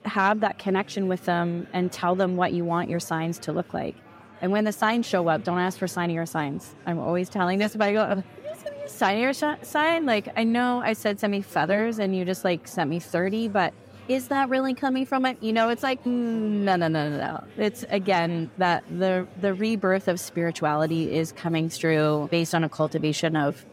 have that connection with them and tell them what you want your signs to look like. And when the signs show up, don't ask for sign of your signs. I'm always telling this, but I go, Can you just send me a sign of your sh- sign? Like, I know I said send me feathers and you just like sent me 30, but... Is that really coming from it? You know, it's like, no, no, no, no, no. It's again that the the rebirth of spirituality is coming through based on a cultivation of